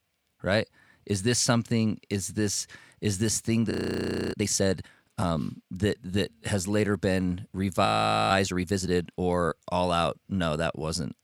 right? Is this something is this is this thing that they said um, that that has later been revised or revisited or all out, no, that wasn't